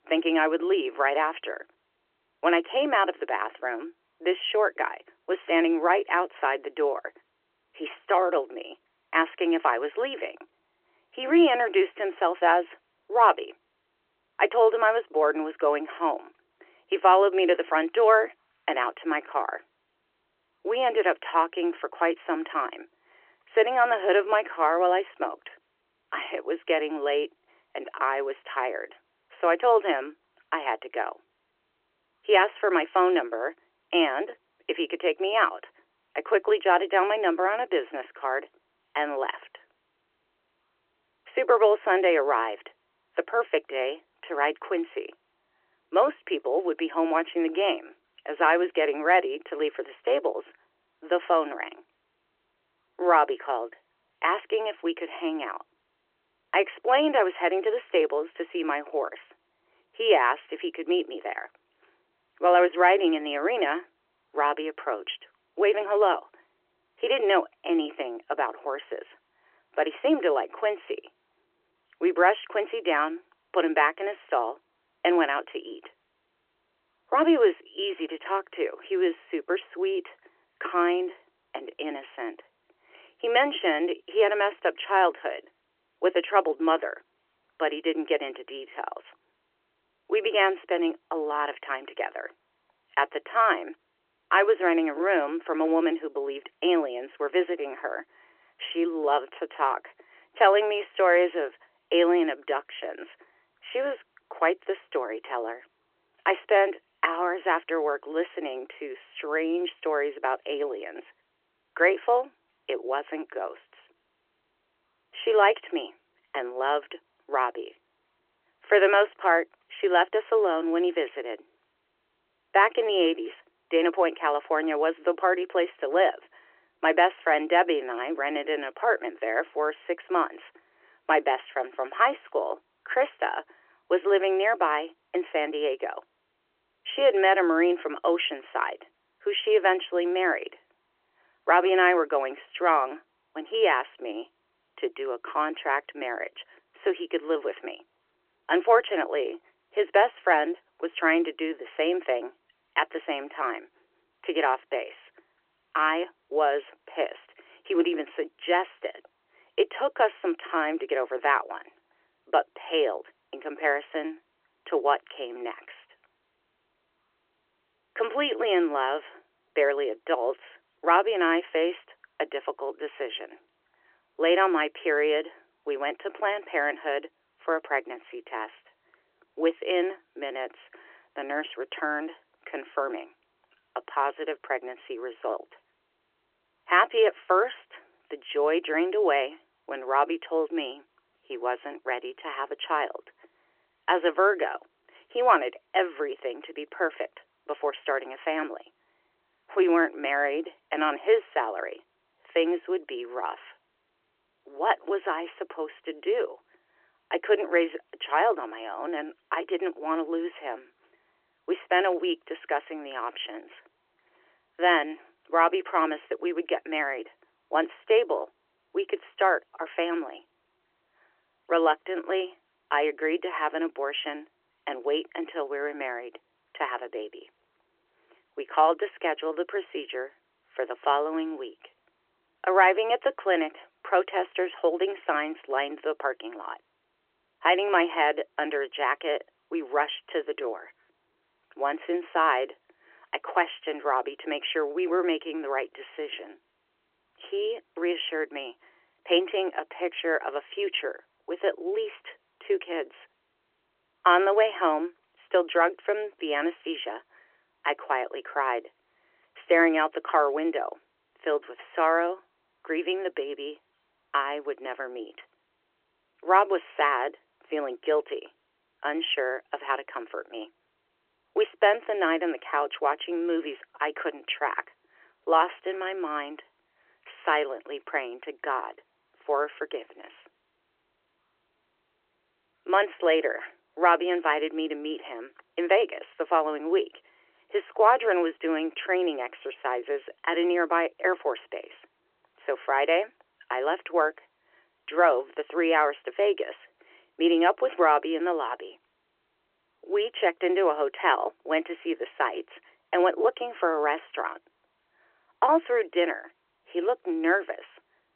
thinking i would leave right after when i came out of the bathroom this short guy was standing right outside the door he startled me Asking if I was leaving. He reintroduced himself as Robbie. I told him I was bored and was going home. He followed me to the front door and out to my car. We ended up talking for quite some time, sitting on the hood of my car while I smoked. It was getting late and I was tired, so I told him I had to go. He asked for my phone number and if he could take me out. I quickly jotted down my number on a business card. And left. Super Bowl Sunday arrived, the perfect day to ride Quincy. Most people would be home watching the game. As I was getting ready to leave for the stables, the phone rang. Robbie called, asking if we could hang out. I explained I was heading to the stables to see my horse. He asked if he could meet me there. While I was riding in the arena, Robbie approached, waving hello. He didn't know anything about horses, but he seemed to like Quincy. We brushed Quincy down, put him back in his stall, and went out to eat. Robbie was easy to talk to. He was super sweet, kind, and innocent. He mentioned he had a messed up childhood with a troubled mother, but he didn't get into details. We began spending a lot of time together. At the time, I was renting a room from a woman who believed aliens were visiting her. She loved to talk, telling me stories of alien abductions. She was quite the storyteller. I spent hours after work listening to strange stories about aliens, grateful it wasn't ghosts. She liked me and loved Robbie. For the most part, she left us alone when he visited. Back in the 80s, Dana Point, California was the party place to live. My best friend Debbie and I rented an apartment there for six months. My best friend from high school, Krista, was living nearby in San Diego. She had met a Marine from Oceanside, who she eventually married. Robbie and I were going strong when he asked me to do a contract marriage so he could live with me. Unfortunately, his best friend was trying to do the same thing. At the same time to get off base, I was pissed. He would even suggest it. It took us some time to get over that one, but paled in comparison to what came next. Completely in love, barely adults, Robbie and I faced a difficult decision. Late on my period, we went to Planned Parenthood for a pregnancy test. Within minutes, the nurse returned. Confirming a positive pregnancy result. Happy at first, the joy drained away when Robbie told me he wasn't ready to have a child. As a Virgo, he wanted everything to be perfect before starting a family. We weren't married, and on his salary, things would be rough. What was I supposed to do? I couldn't raise a child on my own, and I didn't want to lose him. We spent a week discussing the options. Then, Robbie promised that we would get married. Once stable, we could start our family. Reluctantly, I agreed to have an abortion and wait until we were married to have a baby. We called to schedule the procedure for the following week. Arriving at the clinic, protesters holding signs lined the parking lot. Hiding my head under a jacket, we rushed to the door. Once inside, I questioned Robbie to make sure we were making the right decision. He reassured me, painting a picture of a future with at least two kids. On the way home, still drugged from the anesthesia, I quietly cried, staring out the car window, filled with sorrow, grieving the baby I would never meet. Rob was sad, feeling guilty, unsure of how to comfort me. We spent the night on the couch watching movies I couldn't track, lost in my mind, silently praying to God for forgiveness. Months later, Robbie invited me to meet him in Vegas the following week. His squadron was doing training exercises at a nearby Air Force base. So Friday, I left work, drove the three hours to Vegas, meeting up with Robbie in the lobby. We checked into a hotel, went to see the sights, and went looking for a restaurant. All through dinner, he looked nervous,